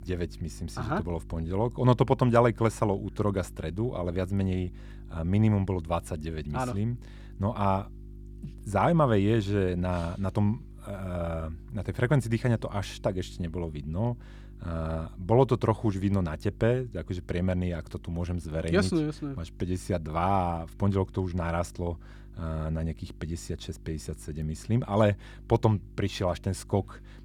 myslím si, Aha. že to bolo v pondelok. Ono to potom ďalej klesalo útrog a stredu, ale viac menej, uh, minimum bolo 29, myslím. Áno. No a zaujímavé je, že na, na tom uh, na tej frekvencii dýchania to až tak ešte nebolo vidno. Uh, bolo to trochu už vidno na tepe, akože priemerný, ak to tu môžem zverejniť, jasné, jasné. máš 52 a v pondelok to už narastlo uh, na nejakých 56-57, myslím, ale potom prišiel až ten skok uh,